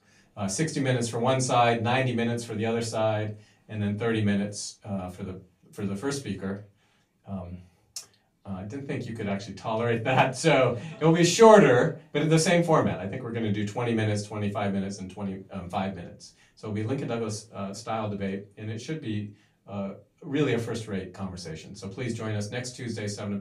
uh, 60 minutes for one side, 90 minutes for the other side, and then 30 minutes uh, for, the, for the first speaker. Um, uh, i didn't think you could actually tolerate that so it will be shorter but in the same format i think we're going to do 20 minutes 25 minutes and 25 um, minutes so it will be lincoln douglas uh, style debate and it should be uh, really a first rate conversation so please join us next tuesday 7